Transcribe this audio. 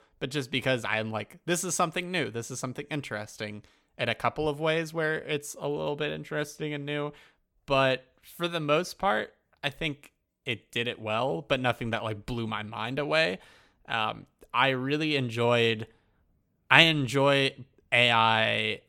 but just because I'm like this is something new this is something interesting in a couple of ways where it's a little bit interesting and new but for the most part I think it did it well but nothing that like blew my mind away um I really enjoyed I enjoy AI